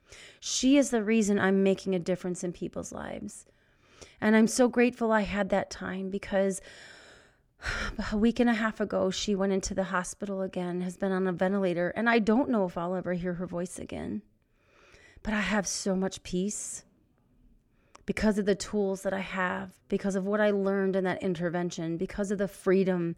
She is the reason I'm making a difference in people's lives. And I'm so grateful I had that time because. A week and a half ago, she went into the hospital again, has been on a ventilator, and I don't know if I'll ever hear her voice again. But I have so much peace because of the tools that I have, because of what I learned in that intervention, because of the freedom